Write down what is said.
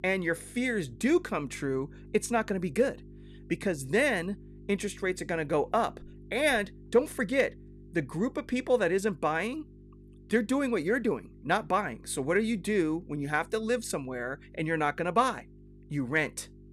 and your fears do come true, it's not gonna be good because then interest rates are gonna go up. And don't forget the group of people that isn't buying, they're doing what you're doing, not buying. So what do you do when you have to live somewhere and you're not gonna buy? You rent,